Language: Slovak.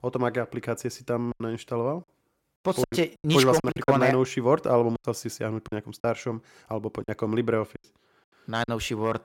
o tom, aké aplikácie si tam nainštaloval? V podstate, Poži- nič som Najnovší Word, alebo musel si siahnuť po nejakom staršom, alebo po nejakom LibreOffice? Najnovší Word